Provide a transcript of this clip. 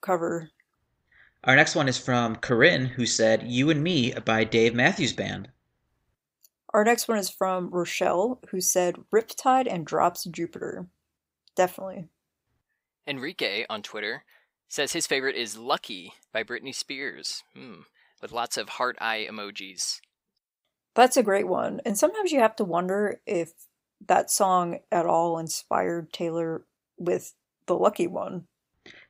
cover. Our next one is from Corinne, who said "You and Me" by Dave Matthews Band. Our next one is from Rochelle, who said "Riptide" and "Drops Jupiter," definitely. Enrique on Twitter says his favorite is "Lucky" by Britney Spears, hmm. with lots of heart eye emojis. That's a great one. And sometimes you have to wonder if that song at all inspired Taylor with the "Lucky" one